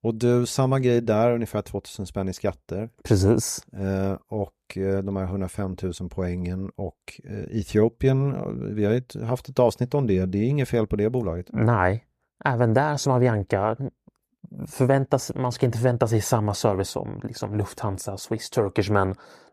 Och du, samma grej där, ungefär 2 000 spänn i skatter. Precis. Eh, och eh, de här 105 000 poängen. Och eh, Ethiopian, vi har ju haft ett avsnitt om det, det är inget fel på det bolaget. Nej, även där som avianca, Förväntas Man ska inte förvänta sig samma service som liksom Lufthansa, Swiss Turkish, men